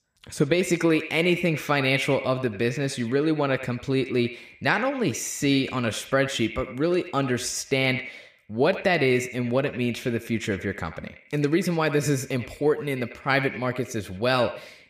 So, basically, anything financial of the business, you really want to completely not only see on a spreadsheet, but really understand what that is and what it means for the future of your company. And the reason why this is important in the private markets as well